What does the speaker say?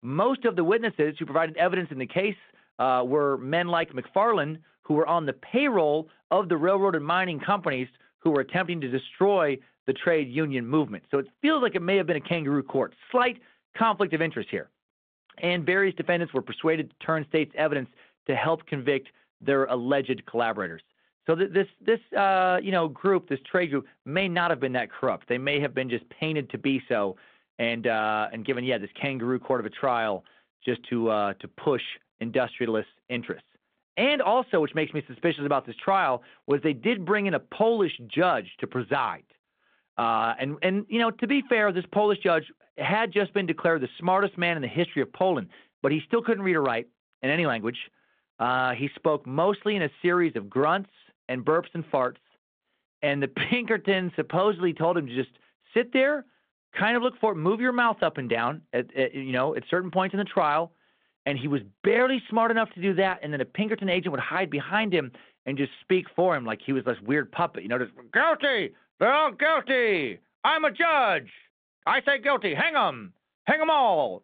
Most of the witnesses who provided evidence in the case uh, were men like McFarlane, who were on the payroll of the railroad and mining companies who were attempting to destroy the trade union movement. So it feels like it may have been a kangaroo court. Slight conflict of interest here. And various defendants were persuaded to turn state's evidence to help convict their alleged collaborators. So th- this this uh, you know group, this trade group may not have been that corrupt. They may have been just painted to be so and uh, and given yeah, this kangaroo court of a trial just to uh, to push industrialist interests. And also which makes me suspicious about this trial was they did bring in a Polish judge to preside. Uh, and and you know to be fair, this Polish judge had just been declared the smartest man in the history of Poland, but he still couldn't read or write in any language. Uh, he spoke mostly in a series of grunts and burps and farts. And the Pinkerton supposedly told him to just sit there, kind of look for it, move your mouth up and down. At, at, you know, at certain points in the trial, and he was barely smart enough to do that. And then a Pinkerton agent would hide behind him and just speak for him, like he was this weird puppet. You know, guilty. They're all guilty. I'm a judge. I say guilty. Hang them. Hang them all.